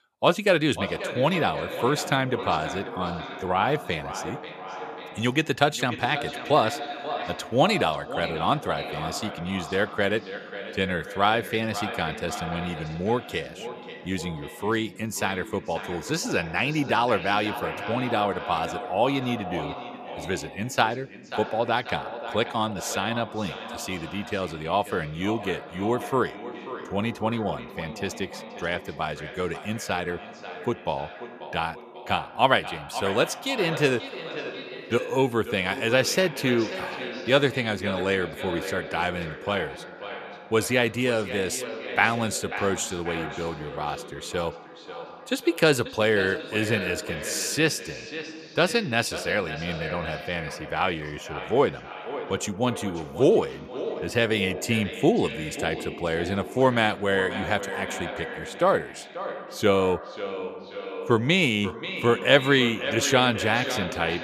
All you got to do is make a $20 first time deposit on Thrive Fantasy. And you'll get the touchdown package plus a $20 credit on Thrive Fantasy. You can use their credit to enter a Thrive Fantasy contest and win even more cash using your free Insider Football tools. This is a $90 value for a $20 deposit. All you need to do is visit insiderfootball.com. Click on the sign up link to see the details of the offer, and you'll get your free 2021 Fantastics Draft Advisor. Go to insiderfootball.com. All right, James. So let's get into the. The over thing, as I said to the other thing, I was going to layer before we start diving into players was the idea of this balanced approach to the way you build your roster. So, just because a player isn't as consistent doesn't necessarily mean they don't have fantasy value or you should avoid them. What you want to avoid is having a team full of these types of players in a format where you have to actually pick your starters. So, for me, For every Deshaun Jackson